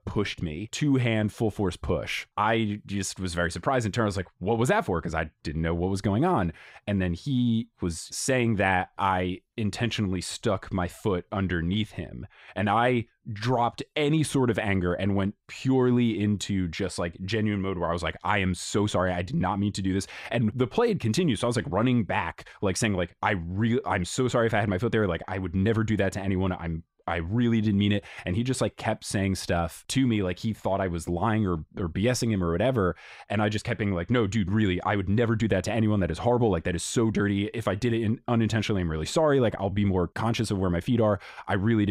pushed me two hand, full force push. I just was very surprised. In turn, I was like, what was that for? Because I didn't know what was going on. And then he was saying that I intentionally stuck my foot underneath him. And I dropped any sort of anger and went purely into just like genuine mode where I was like, I am so sorry. I did not mean to do this. And the play had continued. So I was like running back like saying like I really I'm so sorry if I had my foot there like I would never do that to anyone I'm i really didn't mean it and he just like kept saying stuff to me like he thought i was lying or, or bsing him or whatever and i just kept being like no dude really i would never do that to anyone that is horrible like that is so dirty if i did it unintentionally i'm really sorry like i'll be more conscious of where my feet are i really